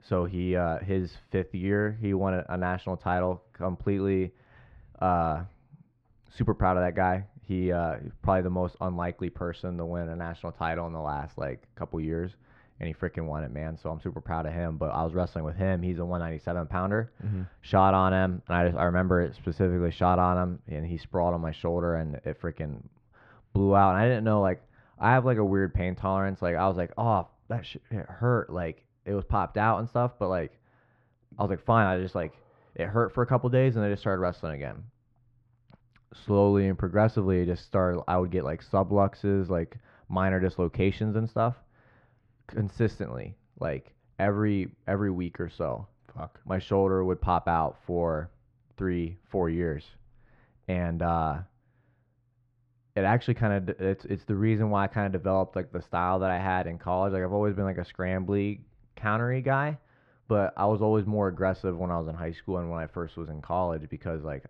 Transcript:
so he uh his fifth year he won a national title completely uh Super proud of that guy. He uh, probably the most unlikely person to win a national title in the last like couple years, and he freaking won it, man. So I'm super proud of him. But I was wrestling with him. He's a 197 pounder. Mm-hmm. Shot on him, and I just I remember it specifically. Shot on him, and he sprawled on my shoulder, and it freaking blew out. And I didn't know like I have like a weird pain tolerance. Like I was like, oh, that shit it hurt. Like it was popped out and stuff. But like I was like, fine. I just like it hurt for a couple days, and I just started wrestling again slowly and progressively just start I would get like subluxes like minor dislocations and stuff consistently like every every week or so Fuck. my shoulder would pop out for 3 4 years and uh it actually kind of it's it's the reason why I kind of developed like the style that I had in college like I've always been like a scrambly countery guy but I was always more aggressive when I was in high school and when I first was in college because like